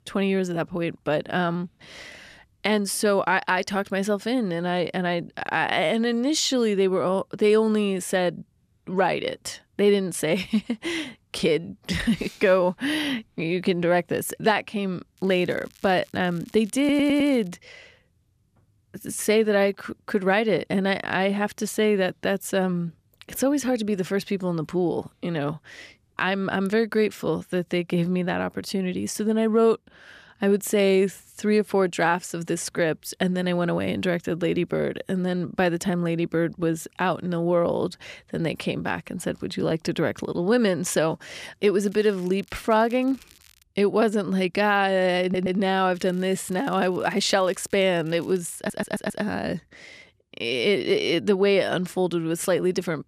twenty years at that point. But um, and so I, I talked myself in, and I and I, I and initially they were all, they only said write it they didn't say kid go you can direct this that came later but um they did say that i c- could write it and I-, I have to say that that's um it's always hard to be the first people in the pool you know i'm i'm very grateful that they gave me that opportunity so then i wrote I would say, three or four drafts of this script, and then I went away and directed Lady Bird. And then by the time Lady Bird was out in the world, then they came back and said, would you like to direct Little Women? So it was a bit of leapfrogging. It wasn't like, ah, now I've done this, now I shall expand. It was, uh, it, it, the way it unfolded was slightly different.